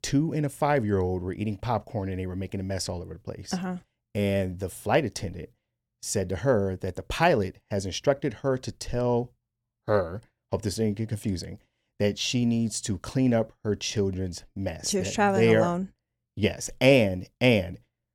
two and a five year old, were eating popcorn and they were making a mess all over the place. Uh-huh. And the flight attendant said to her that the pilot has instructed her to tell her, hope this ain't confusing, that she needs to clean up her children's mess. She was traveling alone. Yes. And, and